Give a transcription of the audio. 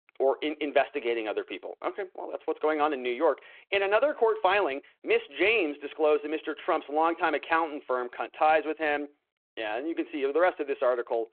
or in investigating other people. Okay, well that's what's going on in New York. In another court filing, Miss James disclosed that Mr. Trump's longtime accountant firm cut ties with him. Yeah, and you can see the rest of this article.